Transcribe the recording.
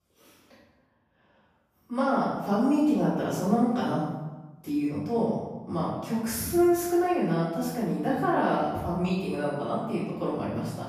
まあ、ファンミーティングだったらそんなもんかなっていうのと、まあ、曲数少ないよな、確かに。だから、ファンミーティングなのかなっていうところもありました。